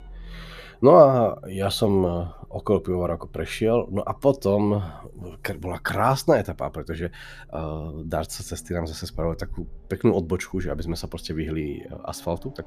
No a ja som okolo pivovar ako prešiel, no a potom k- bola krásna etapa, pretože uh, darca cesty nám zase spravil takú peknú odbočku, že aby sme sa proste vyhli asfaltu,